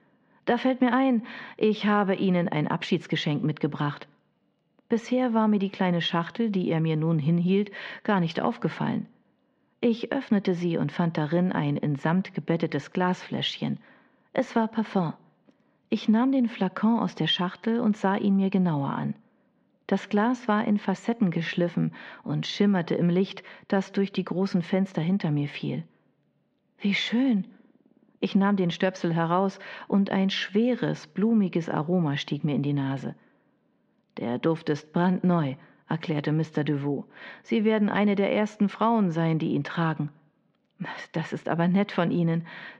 Da fällt mir ein, ich habe Ihnen ein Abschiedsgeschenk mitgebracht. Bisher war mir die kleine Schachtel, die er mir nun hinhielt, gar nicht aufgefallen. Ich öffnete sie und fand darin ein in Samt gebettetes Glasfläschchen. Es war Parfum. Ich nahm den Flakon aus der Schachtel und sah ihn mir genauer an. Das Glas war in Facetten geschliffen und schimmerte im Licht, das durch die großen Fenster hinter mir fiel. Wie schön! Ich nahm den Stöpsel heraus und ein schweres, blumiges Aroma stieg mir in die Nase. Der Duft ist brandneu, erklärte Mr. DeVoe. Sie werden eine der ersten Frauen sein, die ihn tragen. Das ist aber nett von Ihnen,